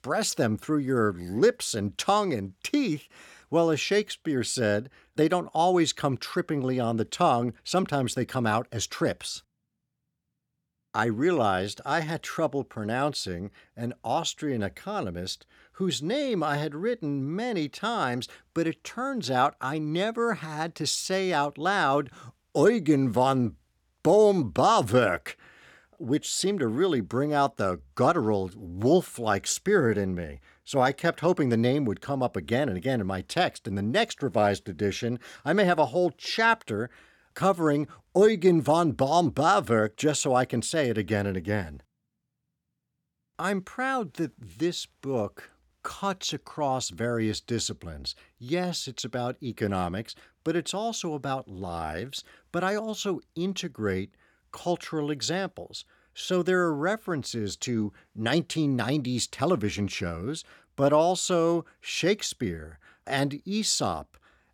them through your lips and tongue and teeth, well, as Shakespeare said, they don't always come trippingly on the tongue, sometimes they come out as trips i realized i had trouble pronouncing an austrian economist whose name i had written many times but it turns out i never had to say out loud eugen von baumbarck which seemed to really bring out the guttural wolf-like spirit in me so i kept hoping the name would come up again and again in my text in the next revised edition i may have a whole chapter covering Eugen von Baum-Bauwerk just so I can say it again and again. I'm proud that this book cuts across various disciplines. Yes, it's about economics, but it's also about lives, but I also integrate cultural examples. So there are references to 1990s television shows, but also Shakespeare and Aesop